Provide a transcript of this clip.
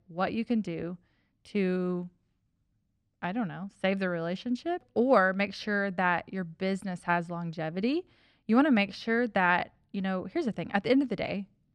what you can do to i don't know save the relationship or make sure that your business has longevity you want to make sure that you know here's the thing at the end of the day